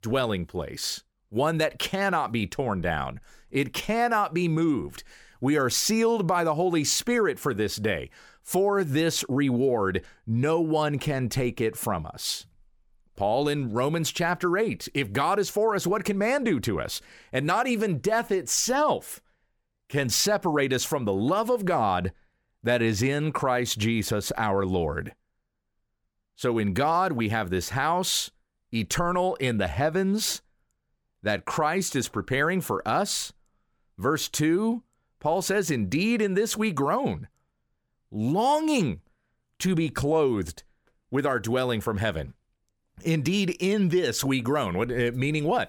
dwelling place, one that cannot be torn down. It cannot be moved. We are sealed by the Holy Spirit for this day, for this reward. No one can take it from us. Paul in Romans chapter 8 if God is for us, what can man do to us? And not even death itself can separate us from the love of God that is in Christ Jesus our Lord. So, in God, we have this house eternal in the heavens that Christ is preparing for us. Verse 2, Paul says, Indeed, in this we groan, longing to be clothed with our dwelling from heaven. Indeed, in this we groan. What, meaning what?